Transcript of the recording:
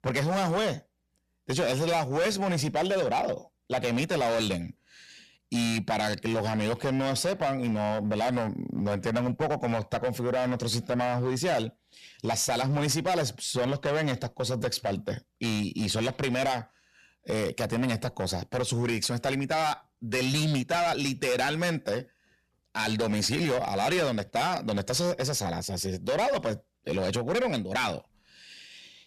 porque es un juez. De hecho, es la juez municipal de Dorado, la que emite la orden. Y para los amigos que no sepan y no, no, no entiendan un poco cómo está configurado nuestro sistema judicial, las salas municipales son los que ven estas cosas de ex parte y, y son las primeras eh, que atienden estas cosas. Pero su jurisdicción está limitada, delimitada literalmente al domicilio, al área donde está, donde está esa sala. O sea, si es dorado, pues los hechos ocurrieron en dorado.